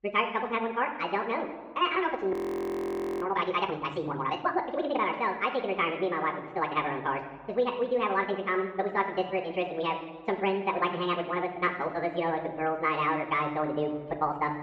retired couples to have one car i don't know i don't know if it's normal but i do i definitely i see more and more of it well look we can think about ourselves i think in retirement me and my wife would still like to have our own cars cuz we ha- we do have a lot of things in common but we still have some disparate interests and we have some friends that would like to hang out with one of us but not both of us you know like a girls night out or guys going to do football stuff